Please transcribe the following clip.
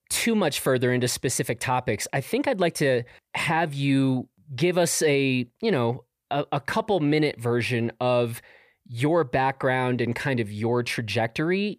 too much further into specific topics, I think I'd like to have you give us a, you know, a, a couple minute version of your background and kind of your trajectory